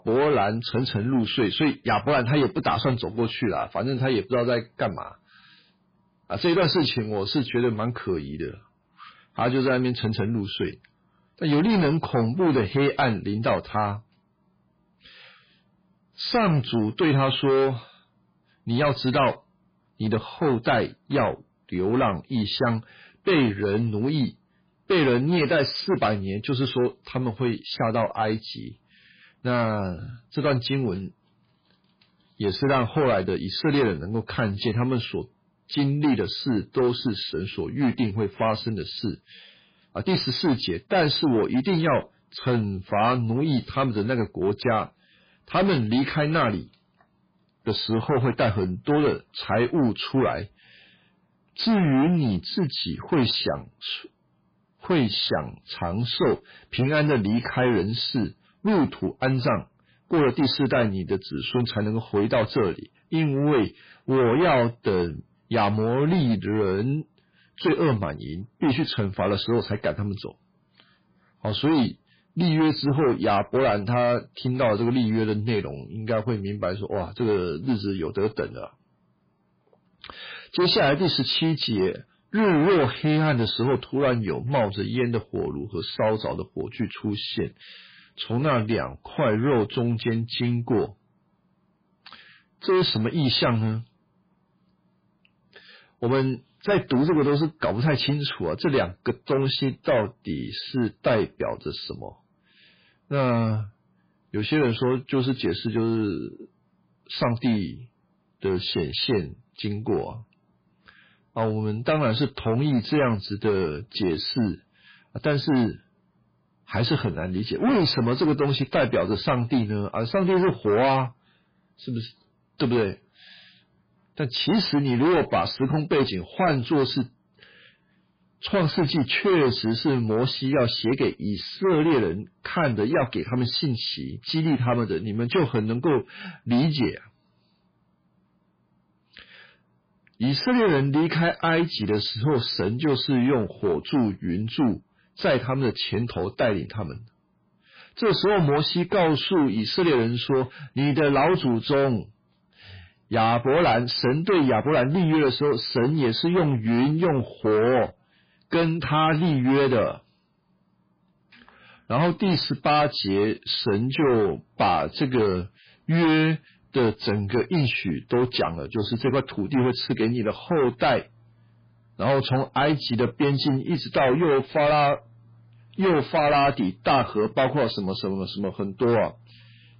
伯兰沉沉入睡，所以亚伯兰他也不打算走过去了，反正他也不知道在干嘛。啊，这一段事情我是觉得蛮可疑的。他就在那边沉沉入睡，但有令人恐怖的黑暗领到他。上主对他说：“你要知道，你的后代要流浪异乡。”被人奴役、被人虐待四百年，就是说他们会下到埃及。那这段经文也是让后来的以色列人能够看见，他们所经历的事都是神所预定会发生的事。啊，第十四节，但是我一定要惩罚奴役他们的那个国家。他们离开那里的时候，会带很多的财物出来。至于你自己会享会想长寿，平安的离开人世，入土安葬。过了第四代，你的子孙才能够回到这里，因为我要等亚摩利人罪恶满盈，必须惩罚的时候才赶他们走。好，所以立约之后，亚伯兰他听到了这个立约的内容，应该会明白说：哇，这个日子有得等了、啊。接下来第十七节，日落黑暗的时候，突然有冒着烟的火炉和烧着的火炬出现，从那两块肉中间经过。这是什么意象呢？我们在读这个都是搞不太清楚啊，这两个东西到底是代表着什么？那有些人说，就是解释，就是上帝的显现。经过啊,啊，我们当然是同意这样子的解释、啊，但是还是很难理解为什么这个东西代表着上帝呢？啊，上帝是活啊，是不是？对不对？但其实你如果把时空背景换作是创世纪，确实是摩西要写给以色列人看的，要给他们信息、激励他们的，你们就很能够理解、啊。以色列人离开埃及的时候，神就是用火柱、云柱在他们的前头带领他们。这时候，摩西告诉以色列人说：“你的老祖宗亚伯兰，神对亚伯兰立约的时候，神也是用云、用火跟他立约的。”然后第十八节，神就把这个约。的整个应许都讲了，就是这块土地会赐给你的后代，然后从埃及的边境一直到幼发拉幼发拉底大河，包括什么什么什么很多啊